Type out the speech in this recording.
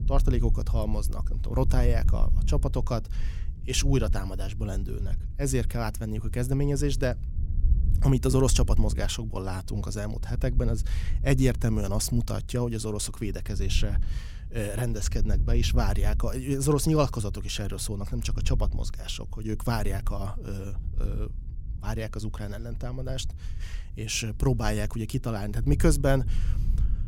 tartalékokat halmoznak, nem tudom, rotálják a, a csapatokat. És újra támadásba lendülnek. Ezért kell átvenniük a kezdeményezést, de amit az orosz csapatmozgásokból látunk az elmúlt hetekben, az egyértelműen azt mutatja, hogy az oroszok védekezésre rendezkednek be, és várják. Az orosz nyilatkozatok is erről szólnak, nem csak a csapatmozgások, hogy ők várják a, várják az ukrán ellentámadást, és próbálják ugye kitalálni. Tehát miközben